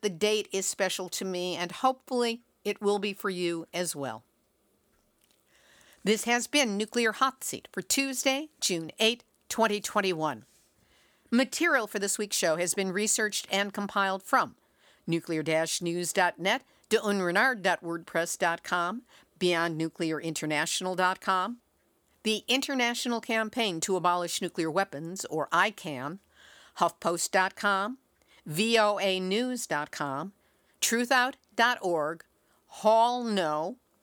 the date is special to me, and hopefully it will be for you as well. This has been Nuclear Hot Seat for Tuesday, June 8, 2021. Material for this week's show has been researched and compiled from nuclear news.net, deunrenard.wordpress.com, beyond nuclear the International Campaign to Abolish Nuclear Weapons, or ICANN, HuffPost.com, VOAnews.com, Truthout.org, Hall No,